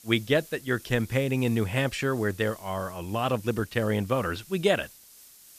We get that you're campaigning in New Hampshire, where there are a lot of libertarian voters. We get it.